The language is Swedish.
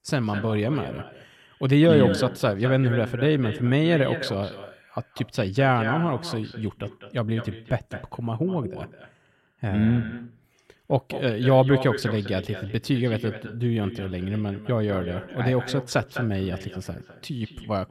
sedan man började med det. Och det gör mm. ju också att, så här, jag vet inte hur det är för dig, men för mig är det också att typ, så här, hjärnan har också gjort att jag har blivit typ, bättre på att komma ihåg det. Mm. Um, och uh, jag brukar också lägga ett litet betyg, jag vet att du gör inte det längre, men jag gör det. Nej. Och det är också ett sätt för mig att liksom så här, typ vad,